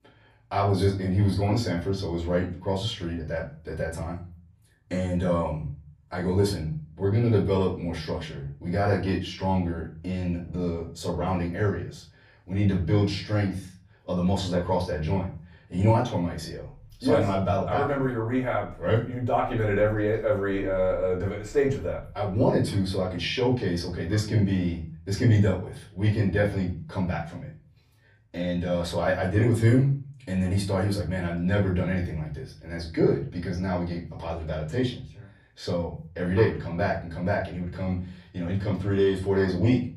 I was just and he was going to Sanford, so it was right across the street at that at that time. And um I go, listen, we're gonna develop more structure. We gotta get stronger in the surrounding areas. We need to build strength. Of the muscles that cross that joint, and you know I tore my ACL, so yes. I know I battled. Back. I remember your rehab, right? You documented every every uh, stage of that. I wanted to, so I could showcase. Okay, this can be this can be dealt with. We can definitely come back from it, and uh, so I, I did it with him. And then he started. He was like, "Man, I've never done anything like this," and that's good because now we get a positive adaptation. Sure. So every day would come back and come back, and he would come. You know, he'd come three days, four days a week,